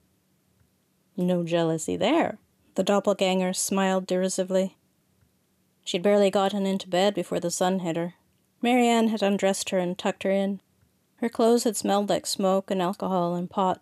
No jealousy there. The doppelganger smiled derisively. She'd barely gotten into bed before the sun hit her. Marianne had undressed her and tucked her in. Her clothes had smelled like smoke and alcohol and pot,